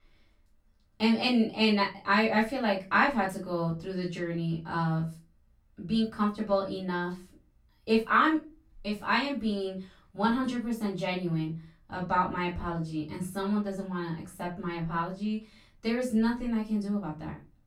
and, and, and I, I feel like i've had to go through the journey of being comfortable enough if i'm if i am being 100% genuine about my apology and someone doesn't want to accept my apology there is nothing i can do about that mm.